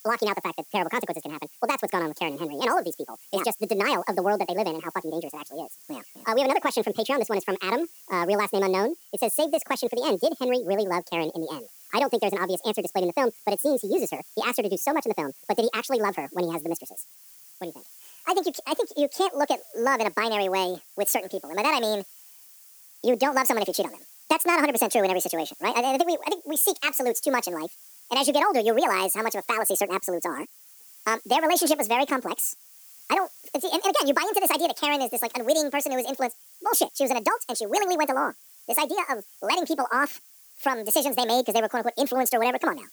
Blocking out the fact that terrible consequences can happen. Well, that's what's gone on with Karen and Henry and all of these people. It's yeah. just the denial of the world that they live in and how fucking dangerous it actually is. Yeah. yeah. Uh, we have another question from Patreon. This one is from Adam, uh, real last name unknown. It says, Save this question for the end. Did Henry really love Karen in the end? I don't think there is an obvious answer displayed in the film, but it seems he uses her. He asked her to do so much in the film, but did he actually love her when he has the mistresses? What do you think? I think you. I think you can't look at love in a binary way with certain people, and by that I mean, you don't love someone if you cheat on them. That's not hundred percent true in every situation, right? I, I think we. I think we seek absolutes too much in life, and as you get older, you realize how much of a fallacy certain absolutes are. Um, their relationship was very complex. I don't. And, and again you buy into this idea that karen is this like unwitting person who was influenced bullshit she was an adult and she willingly went along this idea of letting people off from decisions they made because they were quote unquote influenced or whatever come on now